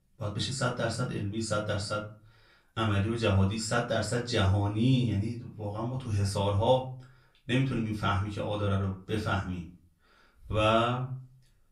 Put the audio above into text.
باید بشه صد درصد علمی صد درصد عملی و جهادی صد درصد جهانی یعنی واقعا ما تو حسارها نمیتونیم این فهمی که آقا داره رو بفهمیم و